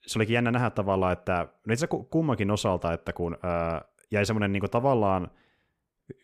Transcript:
se olikin jännä nähdä tavallaan, että no itse asiassa kummankin osalta, että kun ää, jäi semmoinen niin tavallaan,